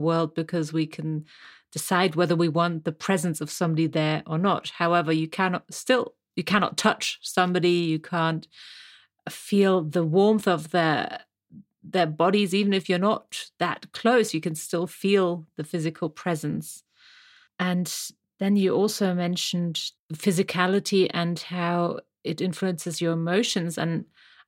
world because we can decide whether we want the presence of somebody there or not. However, you cannot still you cannot touch somebody, you can't Feel the warmth of their their bodies, even if you're not that close, you can still feel the physical presence. And then you also mentioned physicality and how it influences your emotions. And